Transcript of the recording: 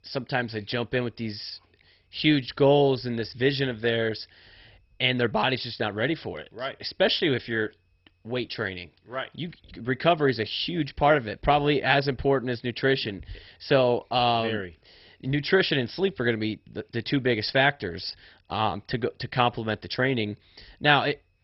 sometimes they jump in with these huge goals and this vision of theirs and their body's just not ready for it right especially if you're weight training right you recovery is a huge part of it probably as important as nutrition so um, Very. nutrition and sleep are going to be the, the two biggest factors um, to, to complement the training now it,